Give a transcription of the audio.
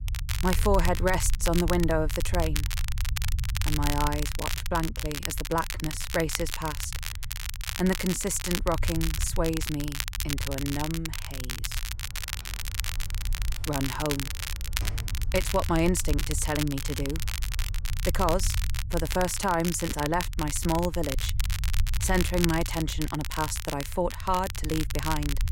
My forehead rests on the window of the train, and my eyes watch blankly as the blackness races past, and the consistent rocking sways me into a numb haze. Run home. It's what my instinct is telling me to do. Because, for the first time since I left my small village, centering my attention on a past that I fought hard to leave behind